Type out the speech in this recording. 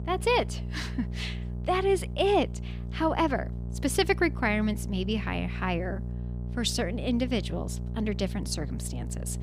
that's it. That is it. However, specific requirements may be higher, higher for certain individuals under different circumstances